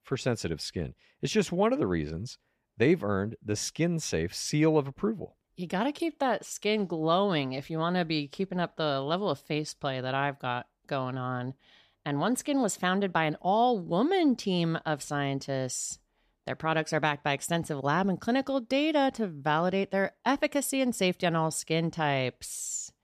for sensitive skin it's just one of the reasons they've earned the skin safe seal of approval you gotta keep that skin glowing if you want to be keeping up the level of face play that i've got going on and oneskin was founded by an all-woman team of scientists their products are backed by extensive lab and clinical data to validate their efficacy and safety on all skin types.